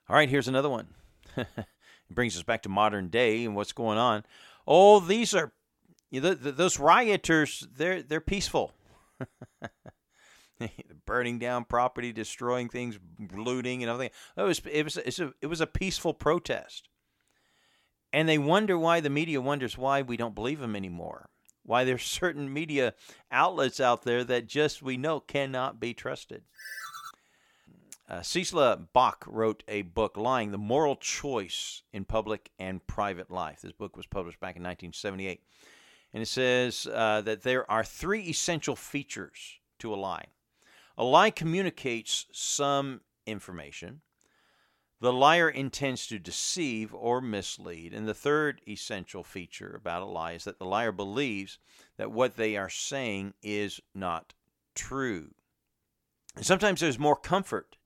All right, here's another one. it brings us back to modern day and what's going on. Oh, these are, you know, those rioters, they're, they're peaceful. burning down property, destroying things, looting and everything. It was, it, was, it, was a, it was a peaceful protest. and they wonder why the media wonders why we don't believe them anymore, why there's certain media outlets out there that just we know cannot be trusted. cecil uh, Bach wrote a book Lying: the Moral Choice in Public and Private Life. This book was published back in 1978 and it says uh, that there are three essential features to a lie a lie communicates some information the liar intends to deceive or mislead and the third essential feature about a lie is that the liar believes that what they are saying is not true. And sometimes there's more comfort